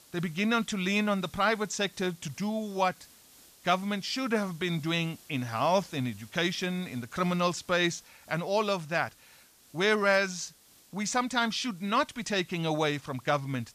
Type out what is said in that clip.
they begin on to lean on the private sector to do what government should have been doing in health, in education, in the criminal space, and all of that. Whereas we sometimes should not be taking away from government